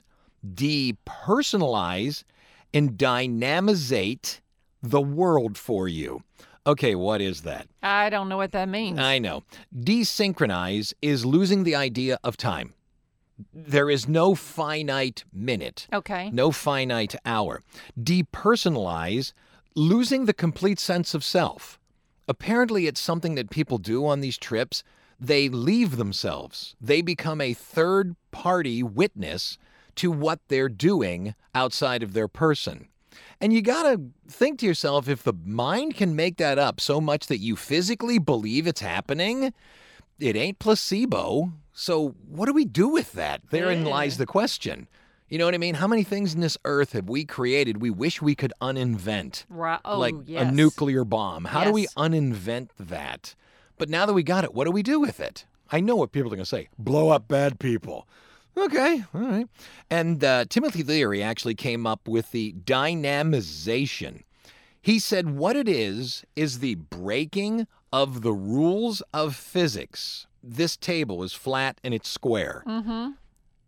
depersonalize, and dynamize the world for you. Okay, what is that? I don't know what that means. I know. Desynchronize is losing the idea of time. There is no finite minute. Okay. No finite hour. Depersonalize, losing the complete sense of self. Apparently, it's something that people do on these trips. They leave themselves, they become a third party witness. To what they're doing outside of their person. And you gotta think to yourself if the mind can make that up so much that you physically believe it's happening, it ain't placebo. So, what do we do with that? Therein yeah. lies the question. You know what I mean? How many things in this earth have we created we wish we could uninvent? invent oh, Like yes. a nuclear bomb. How yes. do we uninvent that? But now that we got it, what do we do with it? I know what people are gonna say blow up bad people. Okay, all right. And uh, Timothy Leary actually came up with the dynamization. He said, what it is, is the breaking of the rules of physics. This table is flat and it's square.